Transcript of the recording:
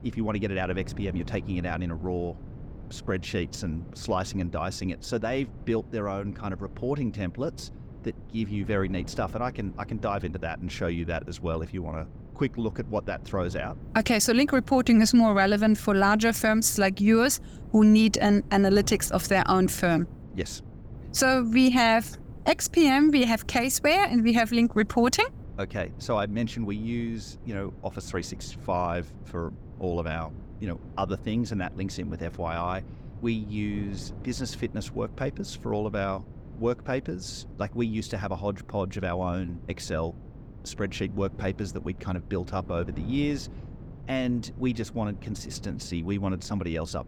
if you want to get it out of XPM, you're taking it out in a raw spreadsheets and slicing and dicing it. So they've built their own kind of reporting templates that give you very neat stuff. And I can I can dive into that and show you that as well if you want a quick look at what that throws out. Okay. So link reporting is more relevant for larger firms like yours who need an analytics of their own firm. Yes. So we have XPM, we have caseware, and we have link reporting. Okay. So I mentioned we use, you know, Office 365 for all of our, you know, other things and that links in with FYI. We use business fitness work papers for all of our work papers. Like we used to have a hodgepodge of our own Excel spreadsheet work papers that we'd kind of built up over the years. And we just wanted consistency. We wanted somebody else